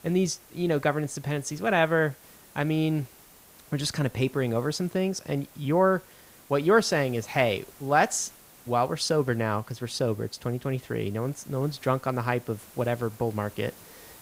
and these, you know, governance dependencies, whatever. I mean, we're just kind of papering over some things. And your, what you're saying is, hey, let's, while we're sober now, because we're sober, it's 2023, no one's, no one's drunk on the hype of whatever bull market.